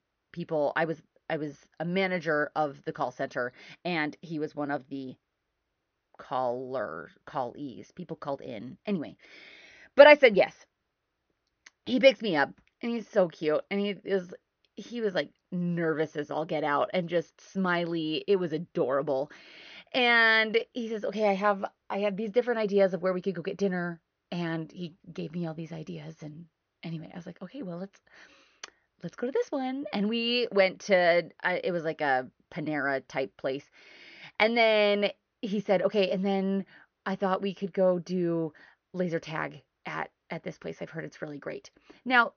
people. I was I was a manager of the call center, and he was one of the caller callees. People called in anyway. But I said yes. He picks me up, and he's so cute. And he was he was like nervous as I'll get out and just smiley. It was adorable. And he says, "Okay, I have I have these different ideas of where we could go get dinner." And he gave me all these ideas and. Anyway, I was like, okay, well, let's let's go to this one. And we went to uh, it was like a Panera type place. And then he said, "Okay, and then I thought we could go do laser tag at at this place. I've heard it's really great." Now,